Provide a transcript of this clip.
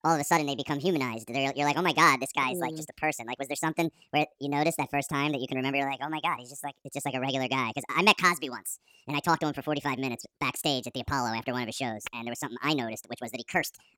all of a sudden they become humanized they're you're like oh my god this guy's mm-hmm. like just a person like was there something where you notice that first time that you can remember you're like oh my god he's just like it's just like a regular guy because i met cosby once and i talked to him for 45 minutes backstage at the apollo after one of his shows and there was something i noticed which was that he cursed